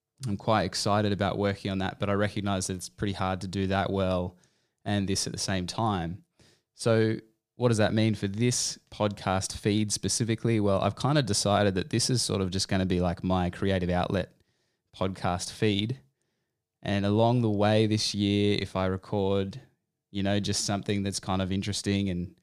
i'm quite excited about working on that but i recognize that it's pretty hard to do that well and this at the same time so what does that mean for this podcast feed specifically? Well, I've kind of decided that this is sort of just going to be like my creative outlet podcast feed. And along the way this year, if I record, you know, just something that's kind of interesting and